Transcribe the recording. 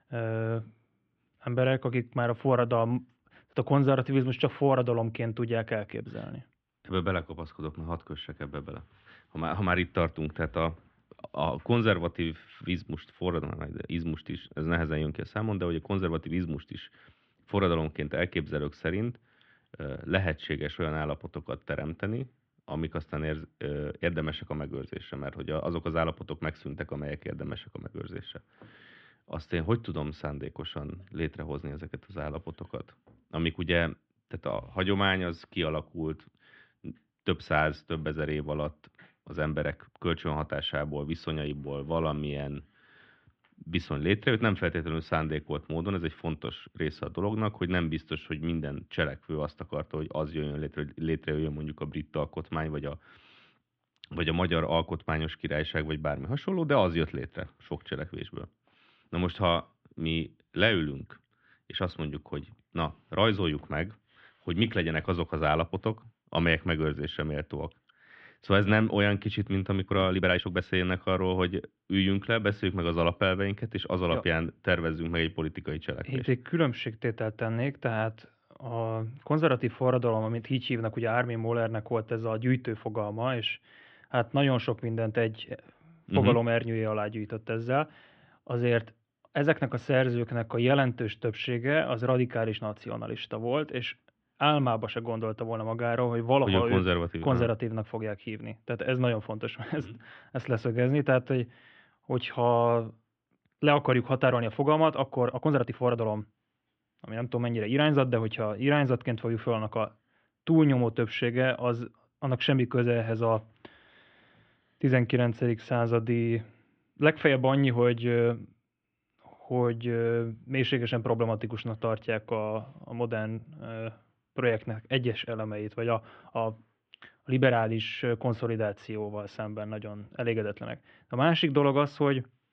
emberek, akik már a forradalom, tehát a konzervativizmus csak forradalomként tudják elképzelni. Ebbe belekapaszkodok, mert hat kössek ebbe bele, ha már, ha már itt tartunk. Tehát a, a konzervativizmust, forradalom, izmust is, ez nehezen jön ki a számon, de hogy a konzervativizmust is forradalomként elképzelők szerint lehetséges olyan állapotokat teremteni, amik aztán érz, érdemesek a megőrzése, mert hogy azok az állapotok megszűntek, amelyek érdemesek a megőrzése azt én hogy tudom szándékosan létrehozni ezeket az állapotokat? Amik ugye, tehát a hagyomány az kialakult több száz, több ezer év alatt az emberek kölcsönhatásából, viszonyaiból valamilyen viszony létrejött, nem feltétlenül szándékolt módon, ez egy fontos része a dolognak, hogy nem biztos, hogy minden cselekvő azt akarta, hogy az jöjjön létre, hogy létrejöjjön mondjuk a brit alkotmány, vagy a, vagy a magyar alkotmányos királyság, vagy bármi hasonló, de az jött létre sok cselekvésből. Na most, ha mi leülünk, és azt mondjuk, hogy na, rajzoljuk meg, hogy mik legyenek azok az állapotok, amelyek megőrzésre méltóak. Szóval ez nem olyan kicsit, mint amikor a liberálisok beszélnek arról, hogy üljünk le, beszéljük meg az alapelveinket, és az alapján tervezzünk meg egy politikai cselekvést. Én különbségtételt tennék, tehát a konzervatív forradalom, amit így hívnak, ugye Armin Mollernek volt ez a gyűjtő fogalma, és hát nagyon sok mindent egy fogalom uh-huh. ernyője alá gyűjtött ezzel azért ezeknek a szerzőknek a jelentős többsége az radikális nacionalista volt, és álmába se gondolta volna magáról, hogy valahol konzervatív, konzervatív, konzervatívnak fogják hívni. Tehát ez nagyon fontos, ezt, ezt leszögezni. Tehát, hogy, hogyha le akarjuk határolni a fogalmat, akkor a konzervatív forradalom, ami nem tudom mennyire irányzat, de hogyha irányzatként fogjuk föl, annak a túlnyomó többsége, az annak semmi köze ehhez a 19. századi... Legfeljebb annyi, hogy hogy mélységesen problematikusnak tartják a, a modern projektnek egyes elemeit, vagy a, a liberális konszolidációval szemben nagyon elégedetlenek. A másik dolog az, hogy